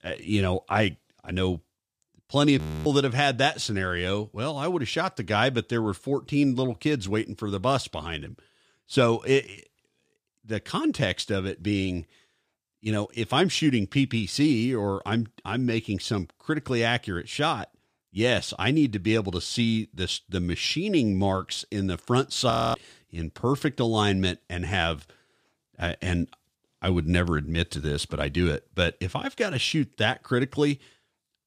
you know, I, I know plenty of people that have had that scenario. Well, I would have shot the guy, but there were 14 little kids waiting for the bus behind him. So, it, the context of it being, you know, if I'm shooting PPC or I'm I'm making some critically accurate shot, yes, I need to be able to see this the machining marks in the front sight in perfect alignment and have uh, and I would never admit to this, but I do it. But if I've got to shoot that critically,